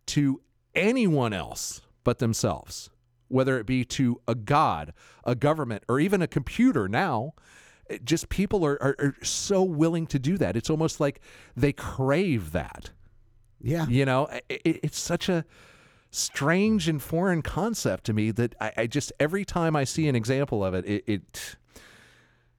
to anyone else but themselves whether it be to a god a government or even a computer now just people are, are, are so willing to do that. It's almost like they crave that. Yeah, you know, it, it's such a strange and foreign concept to me that I, I just every time I see an example of it, it, it